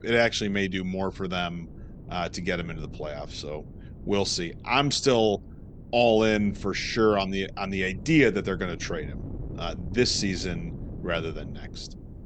it actually may do more for them uh, to get them into the playoffs so we'll see i'm still all in for sure on the on the idea that they're going to trade him uh, this season rather than next